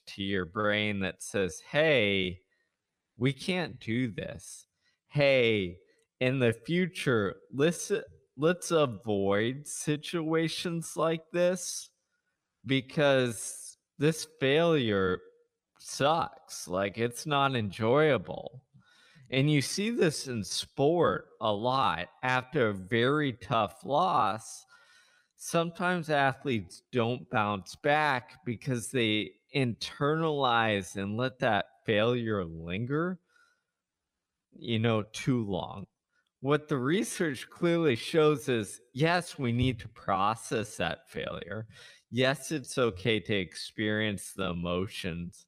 to your brain that says, Hey, we can't do this. Hey, in the future, listen, let's, let's avoid situations like this because this failure sucks. Like it's not enjoyable. And you see this in sport a lot after a very tough loss. Sometimes athletes don't bounce back because they internalize and let that failure linger, you know, too long. What the research clearly shows is, yes, we need to process that failure. Yes, it's okay to experience the emotions,